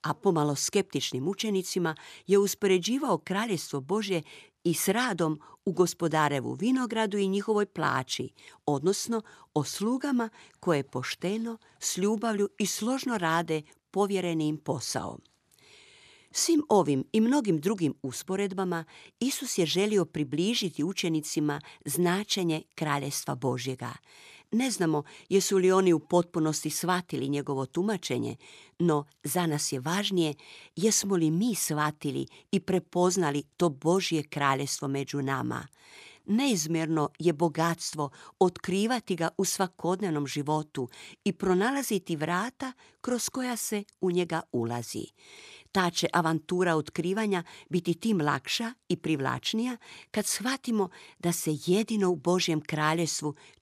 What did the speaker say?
a pomalo skeptičnim učenicima je uspoređivao kraljestvo Božje i s radom u gospodarevu vinogradu i njihovoj plaći, odnosno o slugama koje pošteno, s ljubavlju i složno rade povjerenim posao. Svim ovim i mnogim drugim usporedbama Isus je želio približiti učenicima značenje kraljestva Božjega. Ne znamo jesu li oni u potpunosti shvatili njegovo tumačenje, no za nas je važnije jesmo li mi shvatili i prepoznali to Božje kraljestvo među nama neizmjerno je bogatstvo otkrivati ga u svakodnevnom životu i pronalaziti vrata kroz koja se u njega ulazi. Ta će avantura otkrivanja biti tim lakša i privlačnija kad shvatimo da se jedino u Božjem kraljevstvu